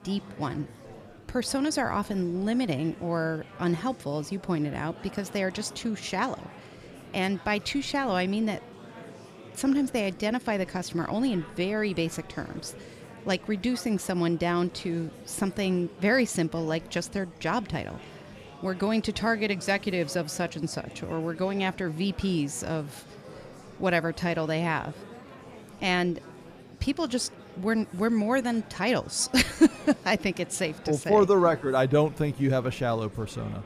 deep one. Personas are often limiting or unhelpful, as you pointed out, because they are just too shallow. And by too shallow, I mean that sometimes they identify the customer only in very basic terms like reducing someone down to something very simple like just their job title we're going to target executives of such and such or we're going after vps of whatever title they have and people just we're we're more than titles i think it's safe to well, say for the record i don't think you have a shallow persona